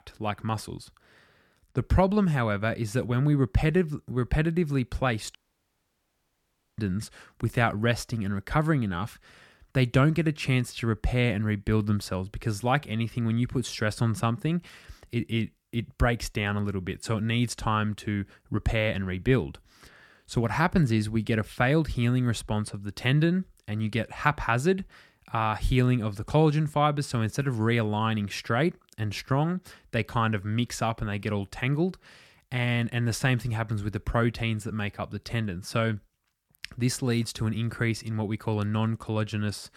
like muscles. The problem, however, is that when we repetitively place tendons without resting and recovering enough, they don't get a chance to repair and rebuild themselves. Because like anything, when you put stress on something, it it, it breaks down a little bit, so it needs time to repair and rebuild. So, what happens is we get a failed healing response of the tendon, and you get haphazard uh, healing of the collagen fibers. So, instead of realigning straight and strong, they kind of mix up and they get all tangled. And, and the same thing happens with the proteins that make up the tendon. So, this leads to an increase in what we call a non collagenous.